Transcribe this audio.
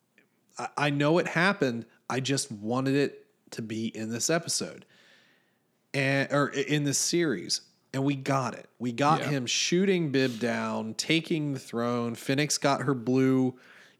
i, I know it happened I just wanted it to be in this episode and, or in this series. And we got it. We got yeah. him shooting Bib down, taking the throne. Phoenix got her blue,